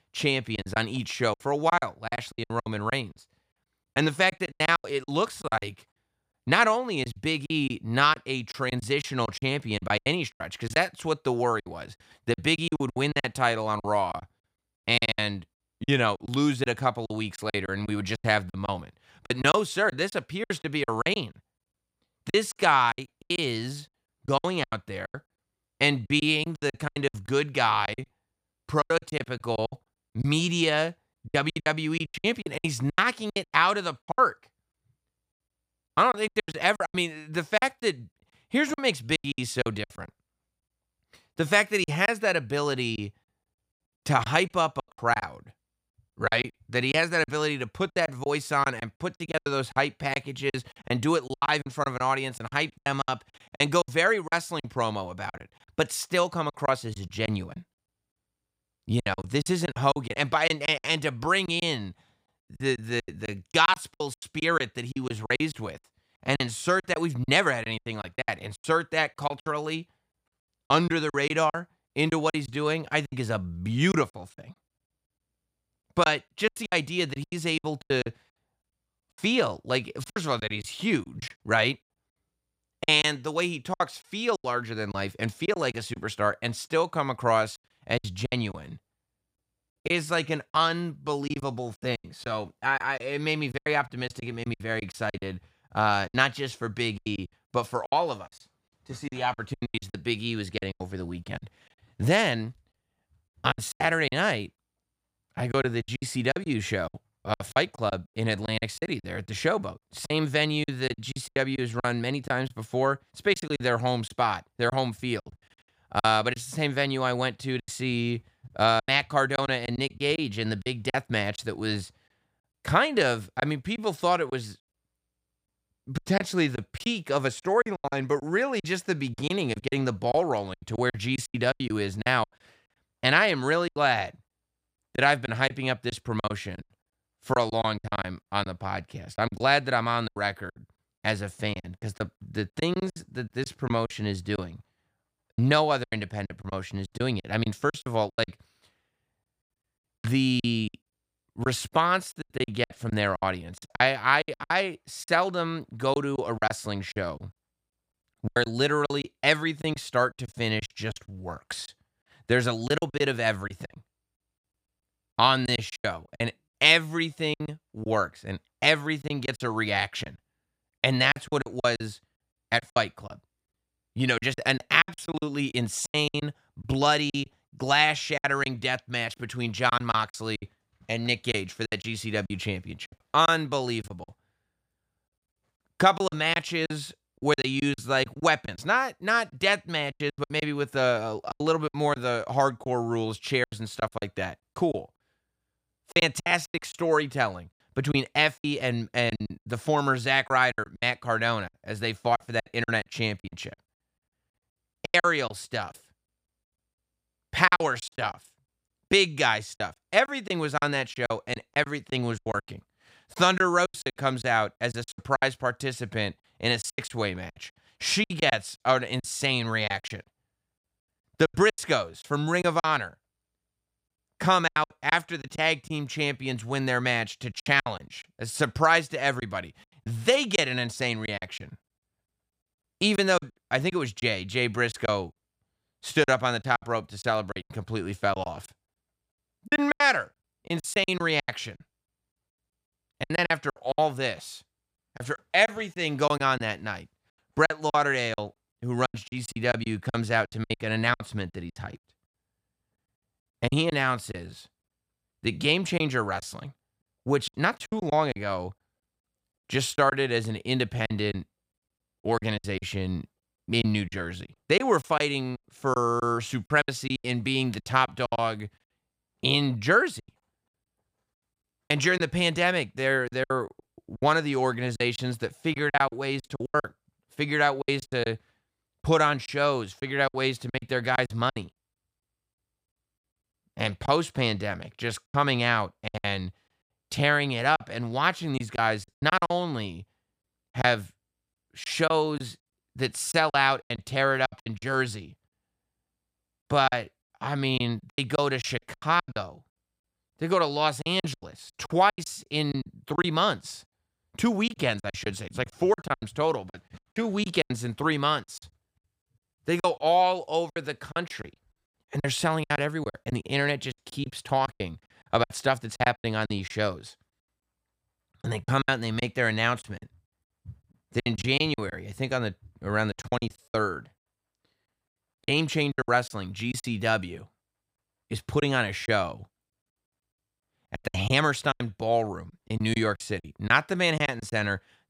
champions on each show for a while, Lashley and Roman Reigns. And the fact that now it looks like not only is Big E not a transitional champion by any stretch cuz that's what the worry was. That Big E would win that title on Raw and you know, lose it a couple of weeks later and we would just have the moment. But no, sir, this appears to be a reign. This guy is going out there and being the kind of good guy prototypical Media WWE champion, and he's knocking it out of the park. I don't think there's ever, I mean, the fact that here's what makes Big E so different the fact that he has that ability to hype up a crowd, right? That he has that ability to put that voice on and put together those hype packages and do it live in front of an audience and hype them up and go very wrestling promo about it, but still come across as genuine. You know, this isn't hogan and by and and to bring in the the the gospel spirit that he was raised with and insert that we've never had anything like that, insert that culturally under the radar into what he's doing, I think is a beautiful thing. But just the idea that he's able to feel like first of all, that he's huge, right? And the way he talks feel larger than life and feel like a superstar and still come across. As genuine it is like an unbelievable thing. So I, I, it made me very optimistic. It made me very excited, uh, not just for Big E, but for all of us to see the opportunities that Big E was getting over the weekend. Then on Saturday night, I go to the GCW show, uh, Fight Club in Atlantic City. There at the Showboat, same venue that GCW has run many times before. It's basically their home spot, their home field. Uh, but it's the same venue I went to to see uh, Matt Cardona and Nick Gage in the big death match that was kind of—I mean, people thought it was potentially the peak of a storyline, but really just the beginning of getting the ball rolling to where GCW is now. And I am really glad that I've been hyping up this promotion for a long time on the podcast. I'm glad that I'm on the record as a fan because the the things that this promotion is doing no other independent promotion is doing it. I mean, first of all, like the response that they get from their audience I, I I seldom go to a wrestling show where literally everything start to finish just works. There's a little bit of everything on this show and everything works and everything gets a reaction and that's what it was at Fight Club. You know, just an absolutely insane, bloody, glass shattering death match between John Moxley and Nick Gage for that GCW championship. Unbelievable! Couple of matches where they used like weapons, not not death matches, but maybe with a a little bit more of the hardcore rules, chairs and stuff like that. Cool, fantastic storytelling between Effie and and the former Zack Ryder, Matt Cardona, as they fought for that Internet Championship. Aerial stuff, power stuff, big guy stuff. Everything was on that show and everything was working. Thunder Rosa comes out as a surprise participant in a six way match. She gets an insane reaction. The Briscoes from Ring of Honor come out after the tag team champions win their match to challenge a surprise to everybody. They get an insane reaction. Even though I think it was Jay, Jay Briscoe stood up on the top rope to celebrate and completely fell off. Didn't matter. Insane reaction. And then, after all this, after everything going on that night, Brett Lauderdale, who runs GCW, comes out to make an announcement that he's hyped. And he announces that Game Changer Wrestling, which not too long ago just started as an independent. Organization in New Jersey. They were fighting for supremacy in being the top dog in Jersey. And during the pandemic, they're they're one of the organizations that figured out ways to work, figured out ways to put on shows, figured out ways to make their guys money. And post-pandemic, just coming out and tearing it up and watching these guys not only have Shows that sell out and tear it up in Jersey. But I mean, they go to Chicago. They go to Los Angeles twice in three months. Two weekends, I should say. It's like four times total, but two weekends in three months. They go all over the country and they're selling out everywhere. And the internet just keeps talking about stuff that's happening on these shows. And they come out and they make their announcement. That in January, I think on the around the twenty third, Game Changer Wrestling (GCW) is putting on a show at the Hammerstein Ballroom in New York City, not the Manhattan Center.